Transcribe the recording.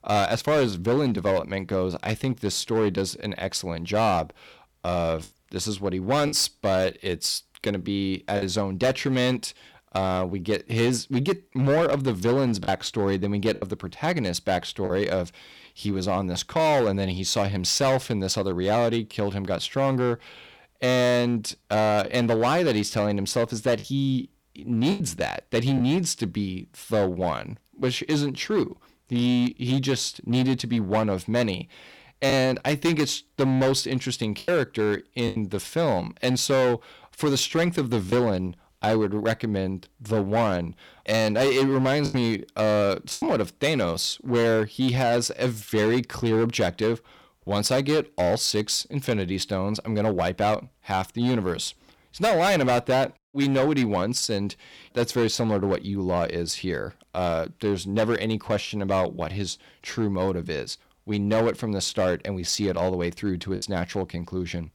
uh, as far as villain development goes, I think this story does an excellent job of this is what he wants, but it's going to be at his own detriment. Uh, we get his we get more of the villain's backstory than we get of the protagonist's backstory of he was on this call and then he saw himself in this other reality, killed him, got stronger. and uh, and the lie that he's telling himself is that he needs that, that he needs to be the one, which isn't true. He, he just needed to be one of many. And I think it's the most interesting character in the film. And so for the strength of the villain, I would recommend the one. And I, it reminds me uh, somewhat of Thanos, where he has a very clear objective. Once I get all six Infinity Stones, I'm gonna wipe out half the universe. He's not lying about that. We know what he wants, and that's very similar to what Law is here. Uh, there's never any question about what his true motive is. We know it from the start, and we see it all the way through to its natural conclusion.